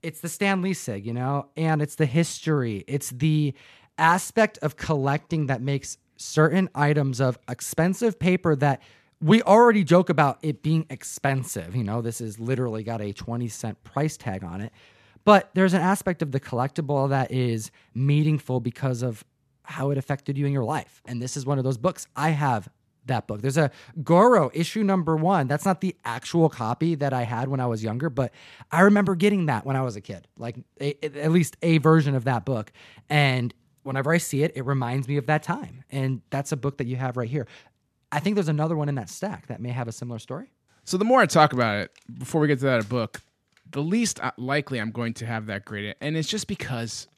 it's the stan lee sig you know and it's the history it's the aspect of collecting that makes certain items of expensive paper that we already joke about it being expensive you know this has literally got a 20 cent price tag on it but there's an aspect of the collectible that is meaningful because of how it affected you in your life and this is one of those books i have that book there's a goro issue number one that's not the actual copy that i had when i was younger but i remember getting that when i was a kid like a, at least a version of that book and whenever i see it it reminds me of that time and that's a book that you have right here I think there's another one in that stack that may have a similar story. So the more I talk about it, before we get to that a book, the least likely I'm going to have that graded. And it's just because,